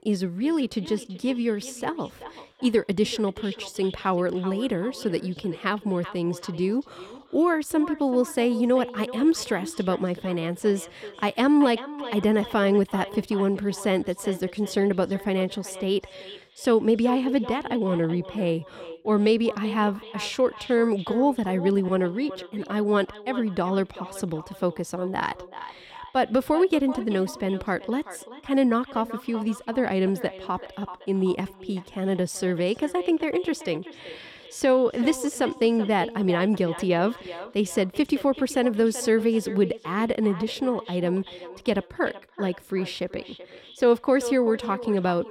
is really to just give yourself either additional purchasing power later so that you can have more things to do, or some people will say, you know what, I am stressed about my finances. I am like identifying with that 51% that says they're concerned about their financial state. So maybe I have a debt I want to repay, or maybe I have a short term goal that I really want to reach, and I want every dollar possible to focus on that. But before we get into the no spend part let's kind of knock off a few of these other items that popped up in the FP Canada survey cuz I think they're interesting. So, this is something that, I mean, I'm guilty of. They said 54% of those surveys would add an additional item to get a perk like free shipping. So, of course, here we're talking about